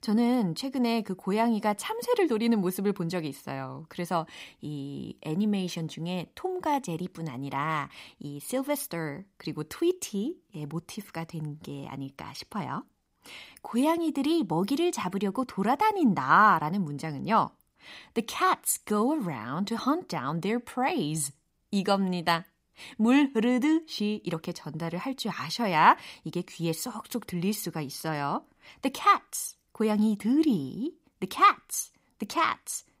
저는 최근에 그 고양이가 참새를 노리는 모습을 본 적이 있어요. 그래서 이 애니메이션 중에 톰과 제리뿐 아니라 이 실베스터 그리고 트위티의 모티브가 된게 아닐까 싶어요. 고양이들이 먹이를 잡으려고 돌아다닌다라는 문장은요. The cats go around to hunt down their preys. 이겁니다. 물 흐르듯이 이렇게 전달을 할줄 아셔야 이게 귀에 쏙쏙 들릴 수가 있어요. The cats, 고양이들이 The cats, the cats,